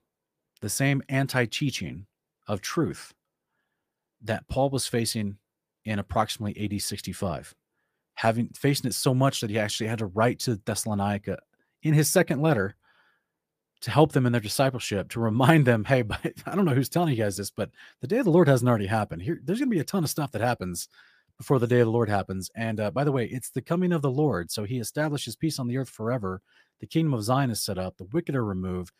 the same anti-teaching of truth that Paul was facing in approximately AD 65, having facing it so much that he actually had to write to Thessalonica in his second letter to help them in their discipleship, to remind them: hey, but I don't know who's telling you guys this, but the day of the Lord hasn't already happened. Here, there's gonna be a ton of stuff that happens before the day of the lord happens and uh, by the way it's the coming of the lord so he establishes peace on the earth forever the kingdom of zion is set up the wicked are removed